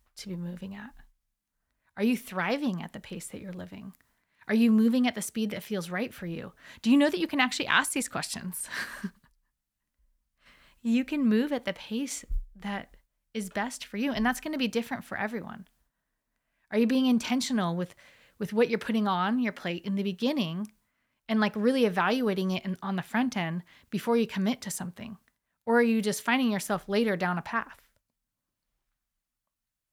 to be moving at are you thriving at the pace that you're living are you moving at the speed that feels right for you do you know that you can actually ask these questions you can move at the pace that is best for you and that's going to be different for everyone. Are you being intentional with with what you're putting on your plate in the beginning and like really evaluating it in, on the front end before you commit to something? Or are you just finding yourself later down a path?